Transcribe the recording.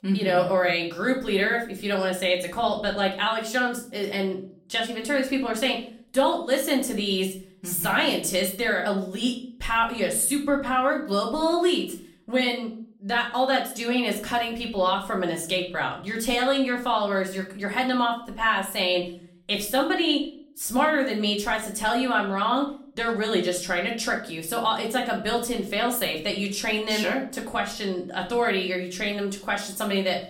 you know, or a group leader, if, if you don't want to say it's a cult, but like Alex Jones and Jesse Ventura, these people are saying, don't listen to these mm-hmm. scientists. They're elite power, you know, superpower global elites when. That all that's doing is cutting people off from an escape route. You're tailing your followers. You're you're heading them off at the path, saying, "If somebody smarter than me tries to tell you I'm wrong, they're really just trying to trick you." So all, it's like a built-in fail safe that you train them sure. to question authority, or you train them to question somebody that